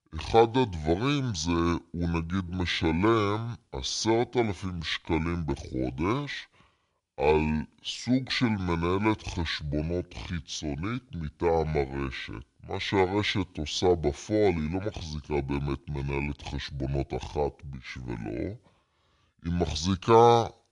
אחד הדברים זה, הוא נגיד משלם עשרת אלפים שקלים בחודש על סוג של מנהלת חשבונות חיצונית מטעם הרשת. מה שהרשת עושה בפועל, היא לא מחזיקה באמת מנהלת חשבונות אחת בשבילו, היא מחזיקה